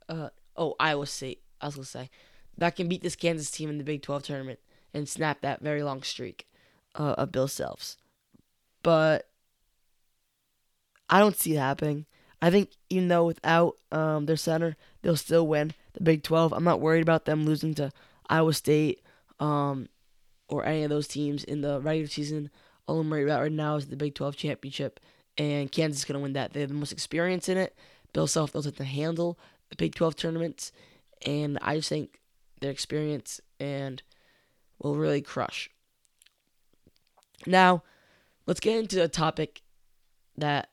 oh, Iowa State. I was gonna say that can beat this Kansas team in the Big 12 tournament and snap that very long streak uh, of Bill Selves, but I don't see it happening. I think even though without um, their center, they'll still win the Big 12. I'm not worried about them losing to Iowa State. um or any of those teams in the regular season. All I'm about right, right now is the Big 12 championship, and Kansas is going to win that. They have the most experience in it. Bill Self knows how to handle the Big 12 tournaments, and I just think their experience and will really crush. Now, let's get into a topic that